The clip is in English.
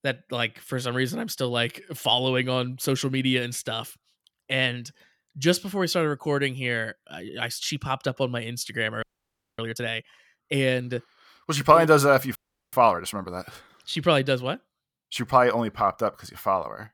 that, like, for some reason, I'm still like following on social media and stuff. And just before we started recording here, I, I, she popped up on my Instagram earlier today. And well, she probably does that if you follow her. Just remember that. She probably does what? She probably only popped up because you follow her.